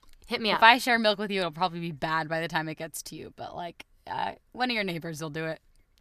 hit me up. If I share milk with you, it'll probably be bad by the time it gets to you. But like uh, one of your neighbors will do it.